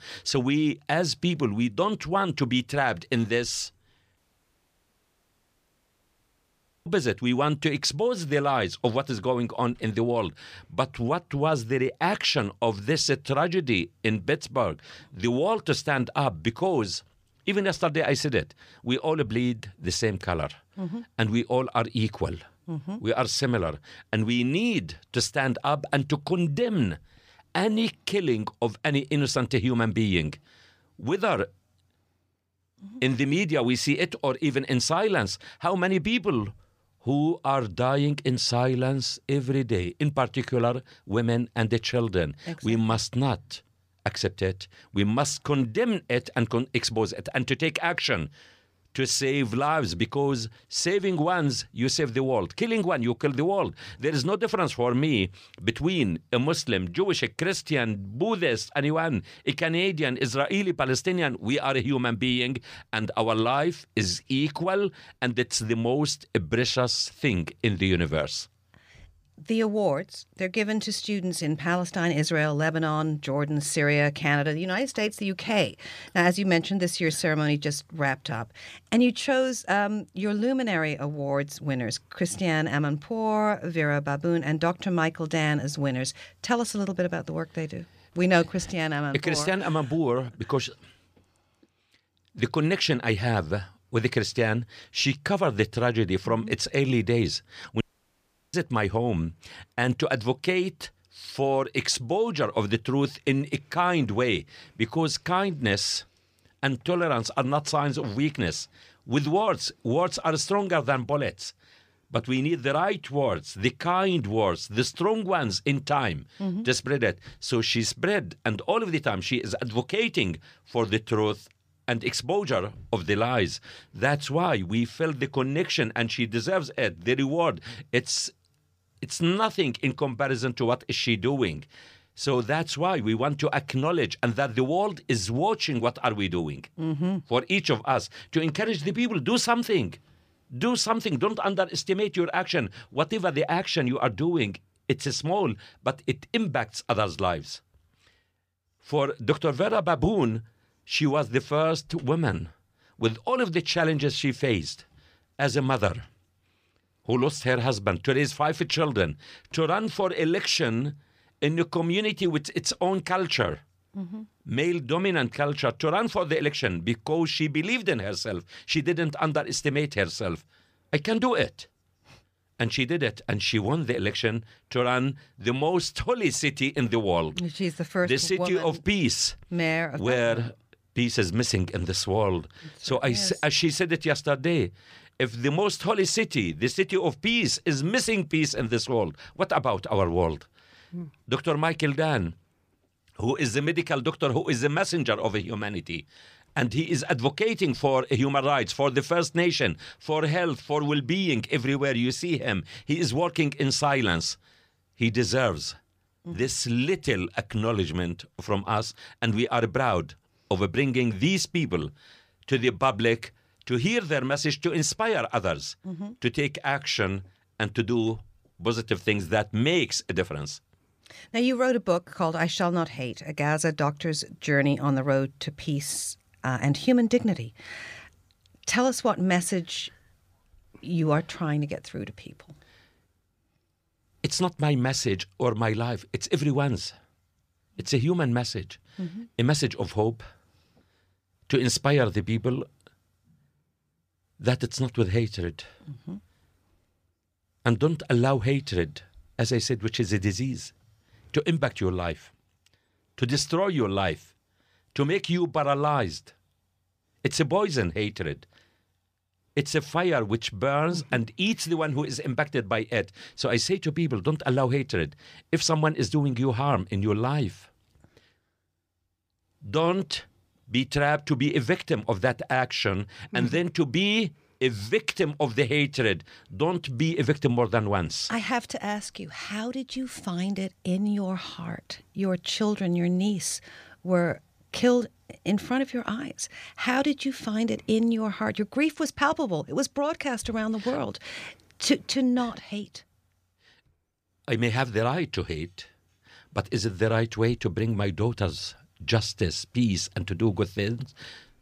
So we, as people, we don't want to be trapped in this opposite, we want to expose the lies of what is going on in the world. But what was the reaction of this tragedy in Pittsburgh? The world to stand up because even yesterday I said it: we all bleed the same color, mm-hmm. and we all are equal. Mm-hmm. we are similar and we need to stand up and to condemn any killing of any innocent human being whether mm-hmm. in the media we see it or even in silence how many people who are dying in silence every day in particular women and the children exactly. we must not accept it we must condemn it and con- expose it and to take action to save lives, because saving ones, you save the world. Killing one, you kill the world. There is no difference for me between a Muslim, Jewish, a Christian, Buddhist, anyone, a Canadian, Israeli, Palestinian. We are a human being, and our life is equal, and it's the most precious thing in the universe. The awards, they're given to students in Palestine, Israel, Lebanon, Jordan, Syria, Canada, the United States, the UK. Now, As you mentioned, this year's ceremony just wrapped up. And you chose um, your Luminary Awards winners, Christiane Amanpour, Vera Baboon, and Dr. Michael Dan as winners. Tell us a little bit about the work they do. We know Christiane Amanpour. Christiane Amanpour, because the connection I have with the Christian, she covered the tragedy from its early days when visit my home and to advocate for exposure of the truth in a kind way because kindness and tolerance are not signs of weakness. With words, words are stronger than bullets, but we need the right words, the kind words, the strong ones in time mm-hmm. to spread it. So she spread and all of the time she is advocating for the truth and exposure of the lies. That's why we felt the connection, and she deserves it, the reward. It's, it's nothing in comparison to what is she doing. So that's why we want to acknowledge, and that the world is watching. What are we doing mm-hmm. for each of us to encourage the people? Do something, do something. Don't underestimate your action. Whatever the action you are doing, it's a small, but it impacts others' lives. For Dr. Vera Baboon. She was the first woman, with all of the challenges she faced as a mother, who lost her husband, to raise five children, to run for election in a community with its own culture, mm-hmm. male dominant culture, to run for the election because she believed in herself. She didn't underestimate herself. I can do it, and she did it, and she won the election to run the most holy city in the world. She's the first the city woman of peace, mayor of where. Peace is missing in this world. It's so, I, as she said it yesterday, if the most holy city, the city of peace, is missing peace in this world, what about our world? Mm. Dr. Michael Dan, who is a medical doctor, who is a messenger of humanity, and he is advocating for human rights, for the First Nation, for health, for well being everywhere you see him, he is working in silence. He deserves mm. this little acknowledgement from us, and we are proud. Of bringing these people to the public to hear their message, to inspire others mm-hmm. to take action and to do positive things that makes a difference. Now, you wrote a book called I Shall Not Hate A Gaza Doctor's Journey on the Road to Peace and Human Dignity. Tell us what message you are trying to get through to people. It's not my message or my life, it's everyone's. It's a human message, mm-hmm. a message of hope. To inspire the people that it's not with hatred. Mm-hmm. And don't allow hatred, as I said, which is a disease, to impact your life, to destroy your life, to make you paralyzed. It's a poison hatred. It's a fire which burns mm-hmm. and eats the one who is impacted by it. So I say to people don't allow hatred. If someone is doing you harm in your life, don't. Be trapped to be a victim of that action and mm-hmm. then to be a victim of the hatred. Don't be a victim more than once. I have to ask you, how did you find it in your heart? Your children, your niece were killed in front of your eyes. How did you find it in your heart? Your grief was palpable, it was broadcast around the world to, to not hate. I may have the right to hate, but is it the right way to bring my daughters? justice, peace and to do good things.